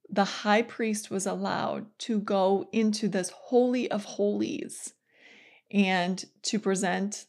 the high priest was allowed to go into this holy of holies and to present